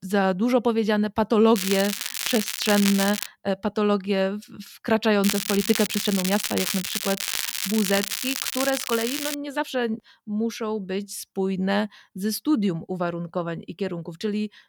za dużo powiedziane patologie przestrzenne, patologie wkraczające w politykę przestrzenną miasta, jak na przykład WZ-ki, które z kolei no, nie zawsze muszą być spójne ze studium uwarunkowań i kierunków, czyli